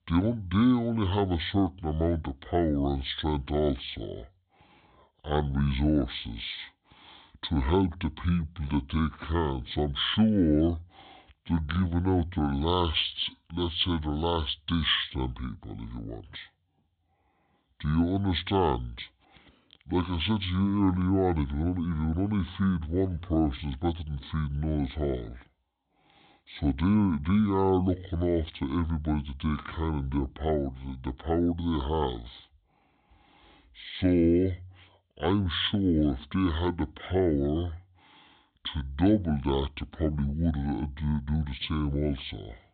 They only they only have a certain amount of power and strength also, and resources to help the people that they can. So I'm sure they're giving out their last, let's say, their last dish to them, people. If you want, do you understand? Like I said to you earlier on, if you can only, if you can only feed one person, it's better than feeding none at all. So, they are looking after everybody that they can in their power, the power they have. So, I'm sure if they had the power to double that, they probably would do the same also.